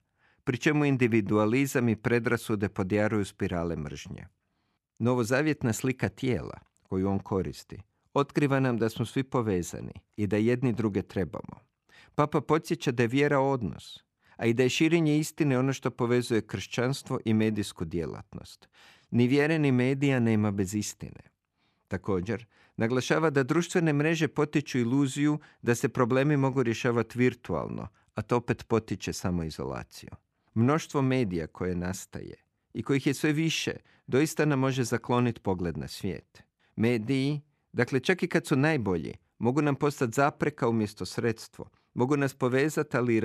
pri čemu individualizam i predrasude podjaruju spirale mržnje novozavjetna slika tijela koju on koristi otkriva nam da smo svi povezani i da jedni druge trebamo papa podsjeća da je vjera odnos a i da je širenje istine ono što povezuje kršćanstvo i medijsku djelatnost ni vjere ni medija nema bez istine također, naglašava da društvene mreže potiču iluziju da se problemi mogu rješavati virtualno, a to opet potiče samo izolaciju. Mnoštvo medija koje nastaje i kojih je sve više, doista nam može zakloniti pogled na svijet. Mediji, dakle čak i kad su najbolji, mogu nam postati zapreka umjesto sredstvo, mogu nas povezati ali i